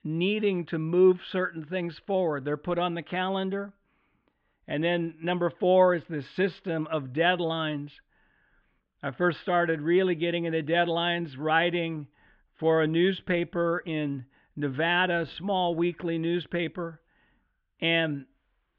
needing to move certain things forward. They're put on the calendar. And then number four is the system of deadlines. I first started really getting into deadlines, writing for a newspaper in Nevada, small weekly newspaper and